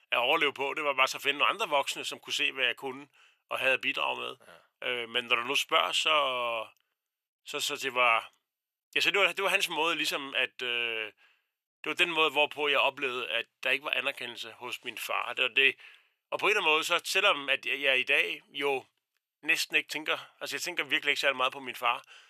at overleve på. Det var bare at finde nogle andre voksne, som kunne se, hvad jeg kunne, og havde bidrag med. Ja. Øh, men når du nu spørger, så, så... Så det var... Ja, så det var, det var hans måde ligesom at... Øh, det var den måde, hvorpå jeg oplevede, at der ikke var anerkendelse hos min far. Det var det. Og på en eller anden måde, så selvom at jeg i dag jo næsten ikke tænker, altså jeg tænker virkelig ikke særlig meget på min far.